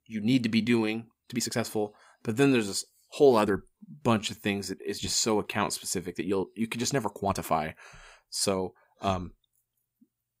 you need to be doing to be successful, but then there's this. Whole other bunch of things that is just so account specific that you'll you could just never quantify. So, um,